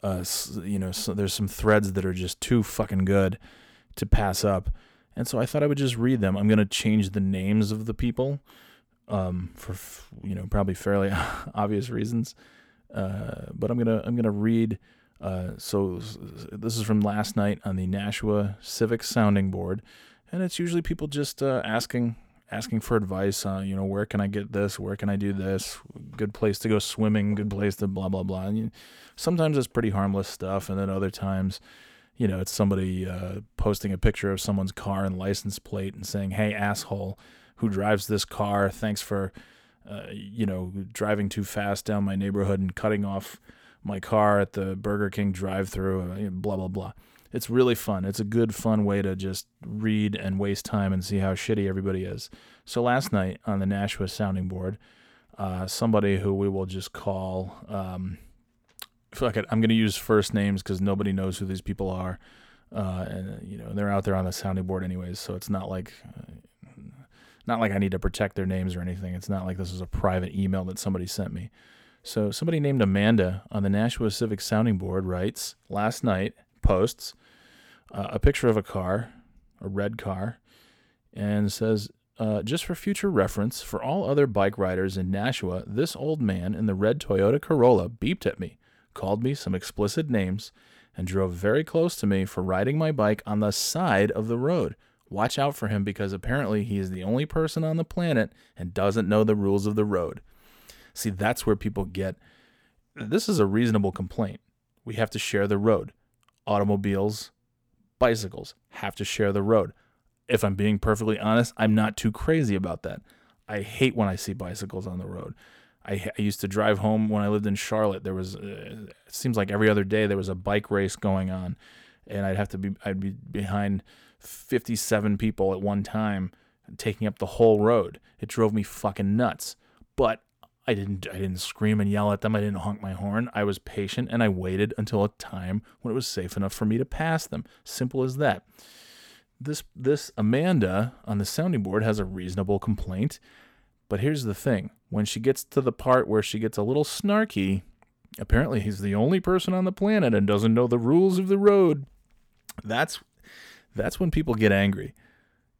uh, You know, there's some threads that are just too fucking good to pass up. And so I thought I would just read them. I'm going to change the names of the people um, for you know probably fairly obvious reasons. Uh, But I'm going to I'm going to read. Uh, so uh, this is from last night on the Nashua Civic Sounding Board, and it's usually people just uh, asking, asking for advice. Uh, you know, where can I get this? Where can I do this? Good place to go swimming. Good place to blah blah blah. And, you know, sometimes it's pretty harmless stuff, and then other times, you know, it's somebody uh, posting a picture of someone's car and license plate and saying, "Hey asshole, who drives this car? Thanks for uh, you know driving too fast down my neighborhood and cutting off." My car at the Burger King drive-through, blah blah blah. It's really fun. It's a good fun way to just read and waste time and see how shitty everybody is. So last night on the Nashua sounding board, uh, somebody who we will just call, fuck um, it, like I'm gonna use first names because nobody knows who these people are, uh, and you know they're out there on the sounding board anyways. So it's not like, not like I need to protect their names or anything. It's not like this is a private email that somebody sent me. So, somebody named Amanda on the Nashua Civic sounding board writes last night, posts uh, a picture of a car, a red car, and says, uh, Just for future reference, for all other bike riders in Nashua, this old man in the red Toyota Corolla beeped at me, called me some explicit names, and drove very close to me for riding my bike on the side of the road. Watch out for him because apparently he is the only person on the planet and doesn't know the rules of the road. See, that's where people get. This is a reasonable complaint. We have to share the road. Automobiles, bicycles have to share the road. If I'm being perfectly honest, I'm not too crazy about that. I hate when I see bicycles on the road. I, I used to drive home when I lived in Charlotte. There was uh, it seems like every other day there was a bike race going on, and I'd have to be I'd be behind fifty seven people at one time, taking up the whole road. It drove me fucking nuts. But I didn't, I didn't scream and yell at them. I didn't honk my horn. I was patient and I waited until a time when it was safe enough for me to pass them. Simple as that. This, this Amanda on the sounding board has a reasonable complaint. But here's the thing: when she gets to the part where she gets a little snarky, apparently he's the only person on the planet and doesn't know the rules of the road, that's, that's when people get angry